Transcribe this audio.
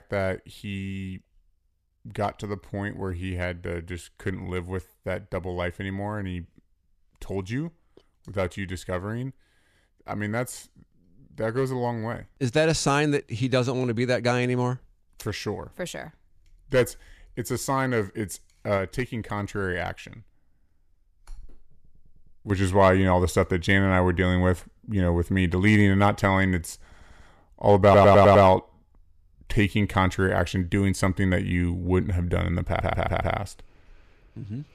that he got to the point where he had to just couldn't live with that double life anymore and he told you without you discovering i mean that's that goes a long way is that a sign that he doesn't want to be that guy anymore for sure for sure that's it's a sign of it's uh, taking contrary action, which is why you know all the stuff that Jan and I were dealing with. You know, with me deleting and not telling. It's all about taking contrary action, doing something that you wouldn't have done in the past.